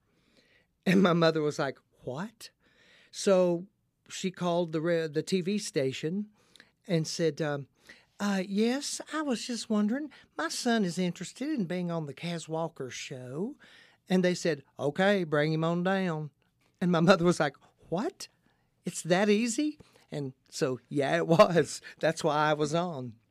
and my mother was like, what? so she called the the tv station and said, um, uh, yes, i was just wondering, my son is interested in being on the Kaz Walker show. and they said, okay, bring him on down. and my mother was like, what? It's that easy, and so yeah, it was. That's why I was on.